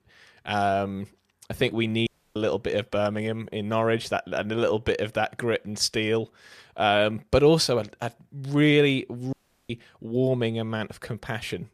um, I think we needed little bit of Birmingham in Norwich that and a little bit of that grit and steel, um, but also a, a really warming amount of compassion